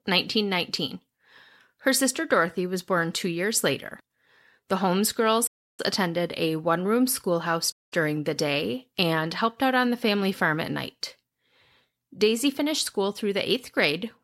Her sister Dorothy was born two years later. The Holmes girls attended a one room schoolhouse during the day and helped out on the family farm at night. Daisy finished school through the eighth grade,